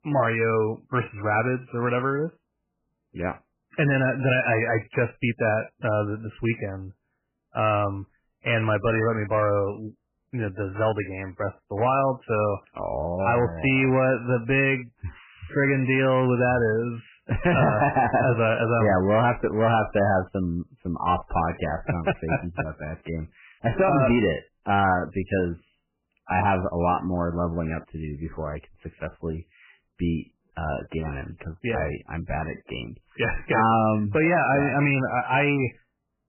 mario versus rabbits or whatever it is yeah and then, uh, then I, I i just beat that uh this weekend um and my buddy let me borrow the Zelda game, Breath of the Wild. So oh. I will see what the big friggin' deal with that is. Uh, as I, as I'm... yeah, we'll have to we'll have to have some some off podcast conversations about that game. I still haven't uh, beat it uh, because I have a lot more leveling up to do before I can successfully beat uh, Ganon because yeah. I I'm bad at games. Yeah, good. um, but yeah, I yeah. Mean, I